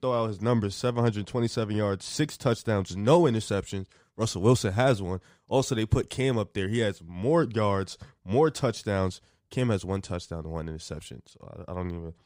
throw out his numbers 727 yards, six touchdowns, no interceptions. Russell Wilson has one. Also, they put Cam up there. He has more yards, more touchdowns. Cam has one touchdown, and one interception. So I, I don't even.